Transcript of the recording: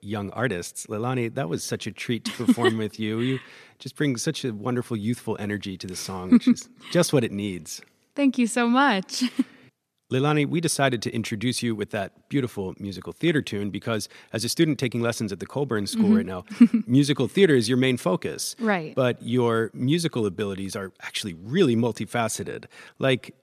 young artists. Leilani, that was such a treat to perform with you. You just bring such a wonderful youthful energy to the song, which is just what it needs. Thank you so much. Lilani, we decided to introduce you with that beautiful musical theater tune because, as a student taking lessons at the Colburn School mm-hmm. right now, musical theater is your main focus. Right. But your musical abilities are actually really multifaceted. Like